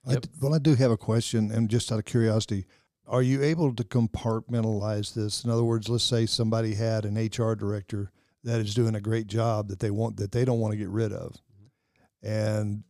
I yep. d- well, I do have a question, and just out of curiosity, are you able to compartmentalize this? In other words, let's say somebody had an HR director that is doing a great job that they want that they don't want to get rid of, mm-hmm. and